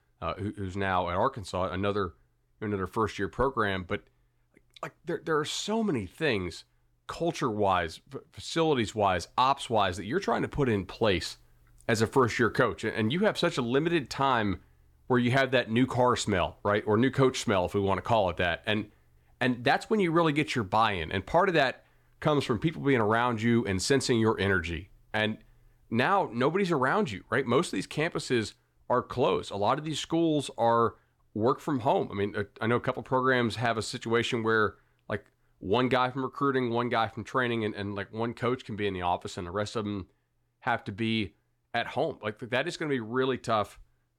uh, who, who's now at Arkansas, another, another first year program. But like there, there are so many things culture wise facilities wise ops wise that you're trying to put in place as a first year coach. And you have such a limited time where you have that new car smell, right? Or new coach smell, if we want to call it that. And, and that's when you really get your buy-in. And part of that comes from people being around you and sensing your energy and Now nobody's around you, right? Most of these campuses are closed. A lot of these schools are work from home. I mean, I know a couple programs have a situation where, like, one guy from recruiting, one guy from training, and, and, like, one coach can be in the office, and the rest of them have to be at home. Like, that is going to be really tough